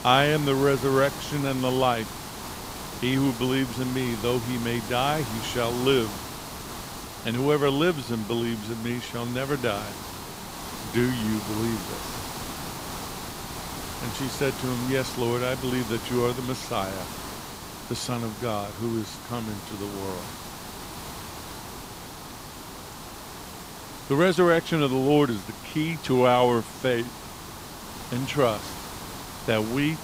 "I am the resurrection and the life. He who believes in me, though he may die, he shall live. and whoever lives and believes in me shall never die. Do you believe this?" And she said to him, "Yes, Lord, I believe that you are the Messiah, the Son of God, who is come into the world. The resurrection of the Lord is the key to our faith. And trust that we